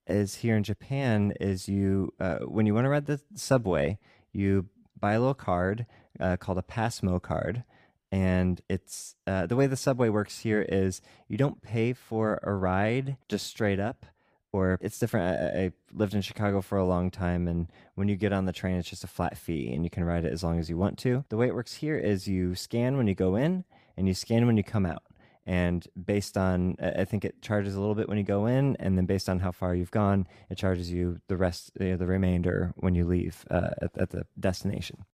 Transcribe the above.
is here in japan is you uh, when you want to ride the subway you buy a little card uh, called a passmo card and it's uh, the way the subway works here is you don't pay for a ride just straight up Or it's different. I I lived in Chicago for a long time, and when you get on the train, it's just a flat fee, and you can ride it as long as you want to. The way it works here is you scan when you go in and you scan when you come out. And based on, I think it charges a little bit when you go in, and then based on how far you've gone, it charges you the rest, the remainder when you leave uh, at at the destination.